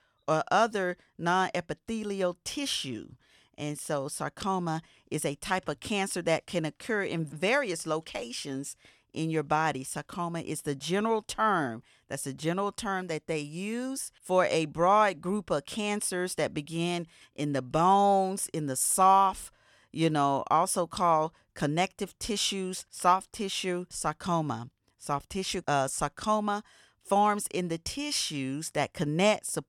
or other non epithelial tissue. And so, sarcoma is a type of cancer that can occur in various locations in your body. Sarcoma is the general term, that's a general term that they use for a broad group of cancers that begin in the bones, in the soft. You know, also called connective tissues, soft tissue sarcoma. Soft tissue uh, sarcoma forms in the tissues that connect,